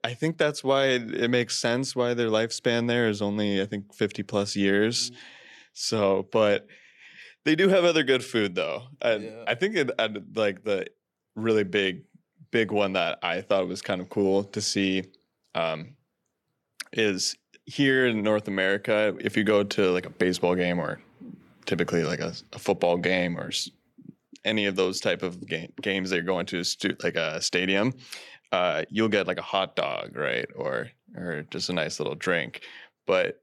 i think that's why it, it makes sense why their lifespan there is only i think 50 plus years mm-hmm. so but they do have other good food though yeah. and i think it and like the really big big one that i thought was kind of cool to see um is here in north america if you go to like a baseball game or typically like a, a football game or any of those type of ga- games that you're going to, a stu- like a stadium, uh, you'll get like a hot dog, right? Or, or just a nice little drink. But